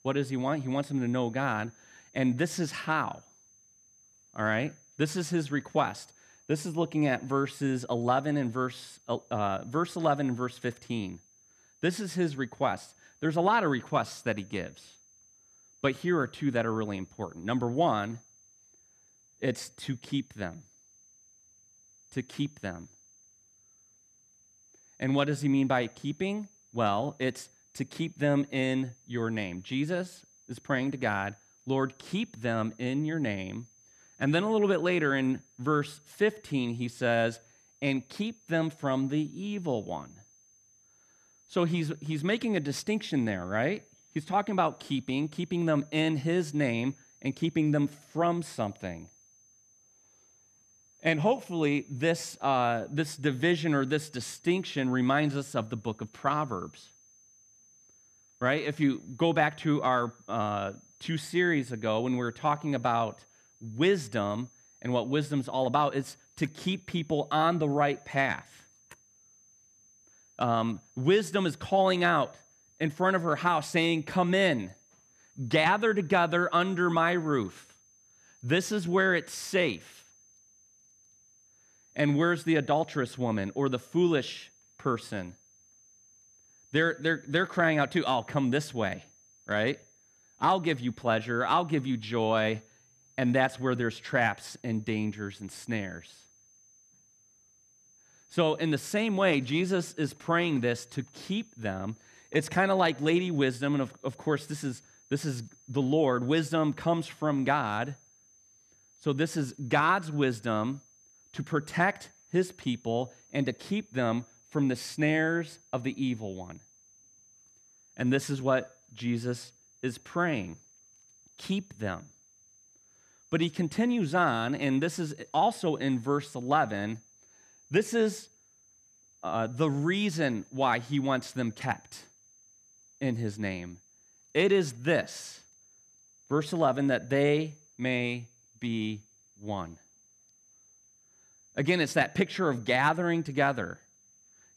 What does he want? He wants them to know God. And this is how. All right? This is his request. This is looking at verses 11 and verse, uh, verse 11 and verse 15. This is his request. There's a lot of requests that he gives. But here are two that are really important. Number one, it's to keep them. to keep them. And what does he mean by keeping? Well, it's to keep them in your name. Jesus is praying to God, "Lord, keep them in your name." And then a little bit later in verse 15, he says, "and keep them from the evil one." So he's he's making a distinction there, right? He's talking about keeping, keeping them in his name and keeping them from something. And hopefully this, uh, this division or this distinction reminds us of the book of Proverbs, right? If you go back to our uh, two series ago when we were talking about wisdom and what wisdom's all about, it's to keep people on the right path. Um, wisdom is calling out in front of her house saying, come in, gather together under my roof. This is where it's safe. And where's the adulterous woman or the foolish person? They're, they're, they're crying out too, I'll oh, come this way, right? I'll give you pleasure, I'll give you joy, and that's where there's traps and dangers and snares. So, in the same way, Jesus is praying this to keep them. It's kind of like lady wisdom, and of, of course, this is this is the Lord. Wisdom comes from God. So this is God's wisdom. To protect his people and to keep them from the snares of the evil one. And this is what Jesus is praying keep them. But he continues on, and this is also in verse 11. This is uh, the reason why he wants them kept in his name. It is this, verse 11, that they may be one. Again, it's that picture of gathering together,